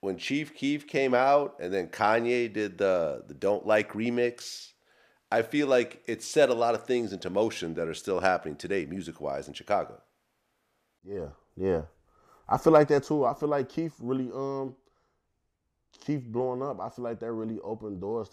when Chief Keith came out, and then Kanye did the, the "Don't Like" remix, I feel like it set a lot of things into motion that are still happening today, music wise, in Chicago. Yeah, yeah, I feel like that too. I feel like Keith really, um Keith blowing up. I feel like that really opened doors